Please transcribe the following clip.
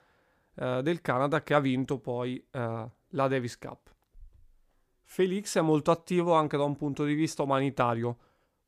del Canada che ha vinto poi eh, la Davis Cup. Felix è molto attivo anche da un punto di vista umanitario,